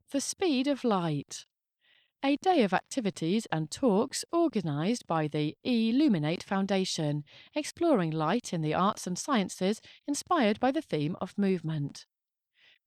the speed of light a day of activities and talks organized by the illuminate foundation exploring light in the arts and sciences inspired by the theme of movement